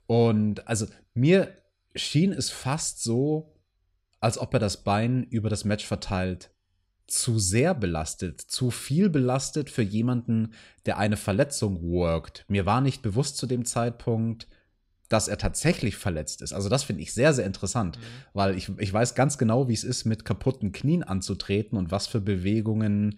Und also mir schien es fast so, als ob er das Bein über das Match verteilt zu sehr belastet, zu viel belastet für jemanden, der eine Verletzung workt. Mir war nicht bewusst zu dem Zeitpunkt, dass er tatsächlich verletzt ist. Also das finde ich sehr, sehr interessant, mhm. weil ich, ich weiß ganz genau, wie es ist, mit kaputten Knien anzutreten und was für Bewegungen